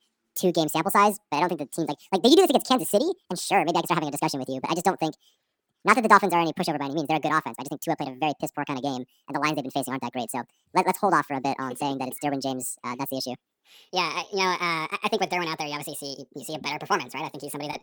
two-game sample size, but I don't think the teams like like did you do this against Kansas City? And sure, maybe I can start having a discussion with you, but I just don't think. Not that the Dolphins are any pushover by any means; they're a good offense. But I just think Tua played a very piss poor kind of game, and the lines they've been facing aren't that great. So let, let's hold off for a bit on saying that it's Derwin James. Uh, that's the issue. Yeah, I, you know, uh, I, I think with Derwin out there, you obviously see you, you see a better performance, right? I think he's somebody that